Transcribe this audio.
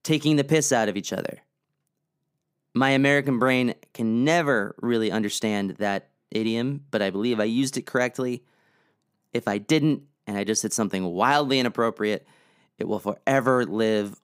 taking the piss out of each other. My American brain can never really understand that idiom, but I believe I used it correctly. If I didn't, and I just said something wildly inappropriate, it will forever live